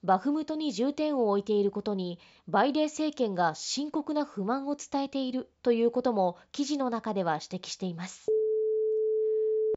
バフムトに重点を置いていることに、バイデン政権が深刻な不満を伝えているということも記事の中では指摘しています。